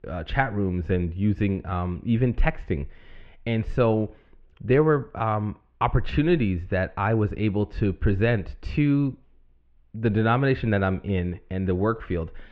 chat rooms and using um, even texting, and so there were um, opportunities that I was able to present to the denomination that I'm in and the work field.